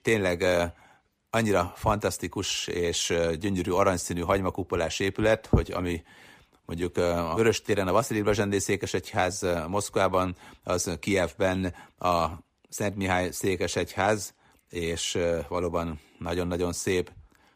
tényleg annyira fantasztikus és gyönyörű aranyszínű hagymakupolás épület, hogy ami mondjuk a vörös téren a Vasszilir Bezsendé Székesegyház Moszkvában, az Kievben a Szent Mihály Székesegyház, és valóban nagyon-nagyon szép